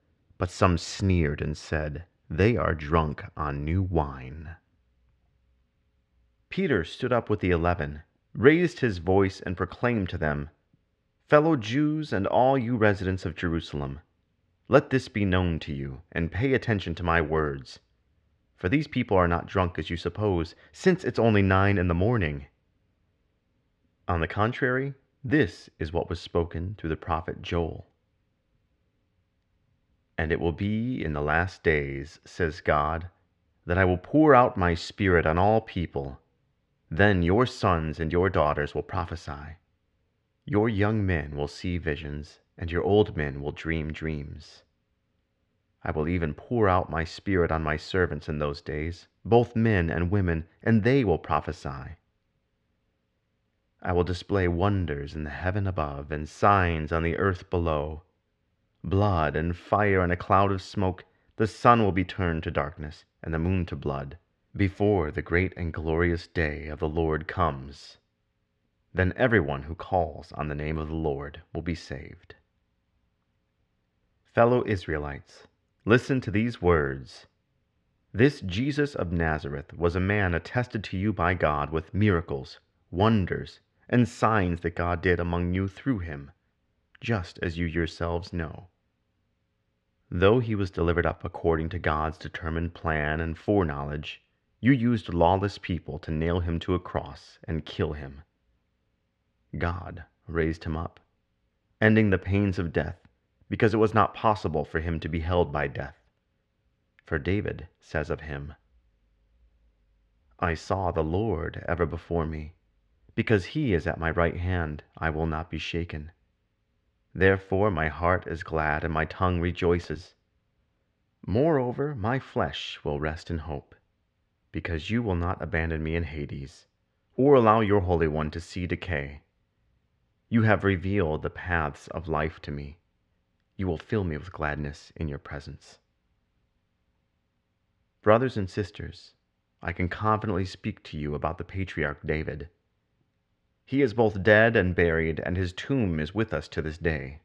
But some sneered and said, They are drunk on new wine. Peter stood up with the eleven, raised his voice, and proclaimed to them, Fellow Jews and all you residents of Jerusalem, let this be known to you, and pay attention to my words. For these people are not drunk as you suppose, since it's only nine in the morning. On the contrary, this is what was spoken through the prophet Joel And it will be in the last days, says God, that I will pour out my spirit on all people. Then your sons and your daughters will prophesy. Your young men will see visions, and your old men will dream dreams. I will even pour out my spirit on my servants in those days, both men and women, and they will prophesy. I will display wonders in the heaven above, and signs on the earth below. Blood and fire and a cloud of smoke, the sun will be turned to darkness, and the moon to blood, before the great and glorious day of the Lord comes. Then everyone who calls on the name of the Lord will be saved. Fellow Israelites, listen to these words. This Jesus of Nazareth was a man attested to you by God with miracles, wonders, and signs that God did among you through him, just as you yourselves know. Though he was delivered up according to God's determined plan and foreknowledge, you used lawless people to nail him to a cross and kill him. God raised him up, ending the pains of death, because it was not possible for him to be held by death. For David says of him, I saw the Lord ever before me. Because he is at my right hand, I will not be shaken. Therefore my heart is glad and my tongue rejoices. Moreover, my flesh will rest in hope, because you will not abandon me in Hades, or allow your Holy One to see decay. You have revealed the paths of life to me. You will fill me with gladness in your presence. Brothers and sisters, I can confidently speak to you about the patriarch David. He is both dead and buried, and his tomb is with us to this day.